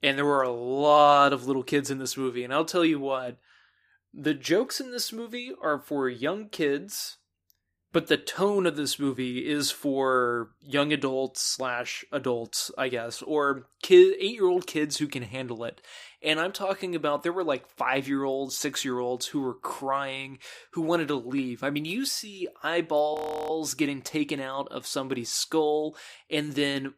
and there were a lot of little kids in this movie. And I'll tell you what, the jokes in this movie are for young kids. But the tone of this movie is for young adults slash adults, I guess, or kid, eight year old kids who can handle it. And I'm talking about there were like five year olds, six year olds who were crying, who wanted to leave. I mean, you see eyeballs getting taken out of somebody's skull and then